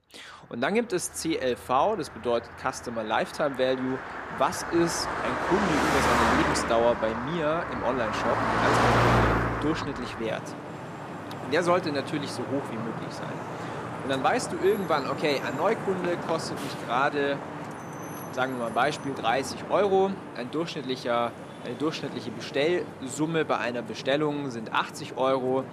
Und dann gibt es CLV, das bedeutet Customer Lifetime Value. Was ist ein Kunde über seine Lebensdauer bei mir im Online-Shop als mein Kunde durchschnittlich wert? Und der sollte natürlich so hoch wie möglich sein. Und dann weißt du irgendwann, okay, ein Neukunde kostet mich gerade, sagen wir mal Beispiel 30 Euro, ein durchschnittlicher eine durchschnittliche Bestellsumme bei einer Bestellung sind 80 Euro